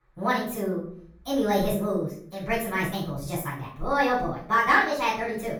wanting to emulate his moves and break some eyes ankles just like that. Boy, oh boy! Bogdanovich had thirty-two.